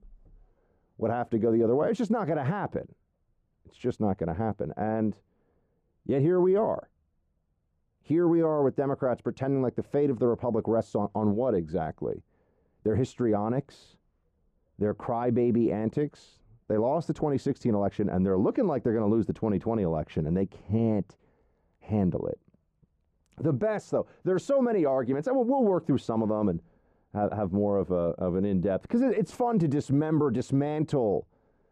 would have to go the other way. It's just not going to happen. It's just not going to happen. And yet here we are. Here we are with Democrats pretending like the fate of the Republic rests on, on what exactly? Their histrionics, their crybaby antics. They lost the 2016 election and they're looking like they're going to lose the 2020 election and they can't handle it the best though there's so many arguments and we'll work through some of them and have more of a of an in depth cuz it's fun to dismember dismantle